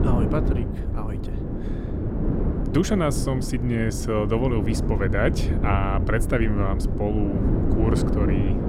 Ahoj Patrik, ahojte. Dušana som si dnes dovolil vyspovedať a predstavím vám spolu kurs, ktorý